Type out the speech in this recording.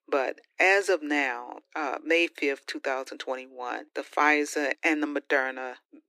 But as of now, uh, May 5th, 2021, the Pfizer and the Moderna